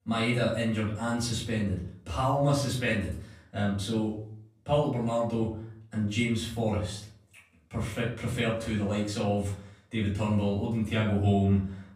Maeda injured and suspended, Palma suspended. Um, so, Paulo Bernardo and James Forrest prefer- preferred to the likes of David Turnbull, Odin Home, Holm,